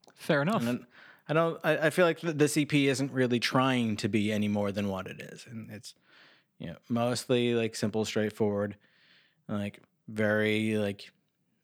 fair enough and I, I don't i, I feel like the cp isn't really trying to be any more than what it is and it's you know mostly like simple straightforward like very like